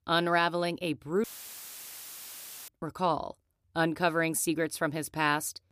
unraveling a brutal can't recall. Uncovering secrets from his past,